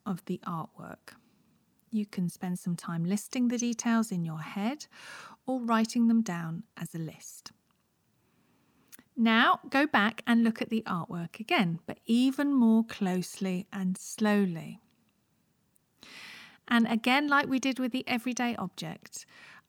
of the artwork. You can spend some time listing the details in your head or writing them down as a list. Now, go back and look at the artwork again, but even more closely and slowly. And again, like we did with the everyday object,